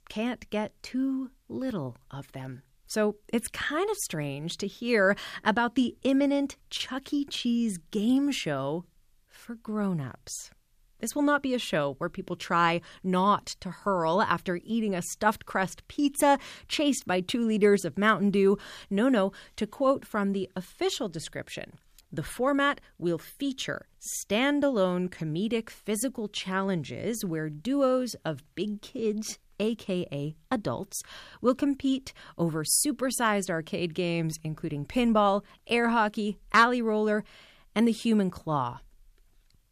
can't get too little of them. So it's kind of strange to hear about the imminent Chuck E. Cheese game show for grown ups. This will not be a show where people try not to hurl after eating a stuffed crust pizza chased by two liters of Mountain Dew. No, no, to quote from the official description, the format will feature standalone comedic physical challenges where duos of big kids, AKA adults, will compete over supersized arcade games including pinball, air hockey, alley roller, and the human claw.